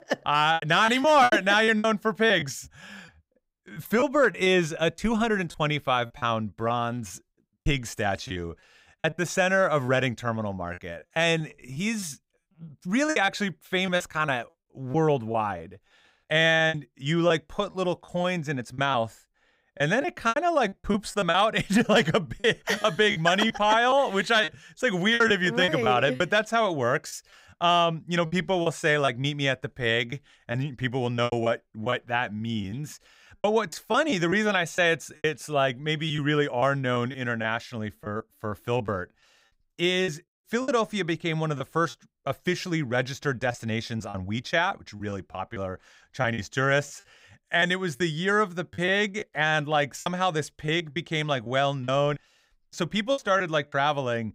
uh, not anymore now you're known for pigs filbert is a 225 pound bronze pig statue at the center of reading terminal market and he's really actually famous kind of worldwide and you like put little coins in its mouth and then it kind of like poops them out into like a big a big money pile, which I it's like weird if you think right. about it, but that's how it works. Um, you know, people will say like "meet me at the pig," and people will know what what that means. But what's funny, the reason I say it's it's like maybe you really are known internationally for for filbert is. Philadelphia became one of the first officially registered destinations on WeChat, which are really popular Chinese tourists. And it was the year of the pig, and like somehow this pig became like well known. So people started like traveling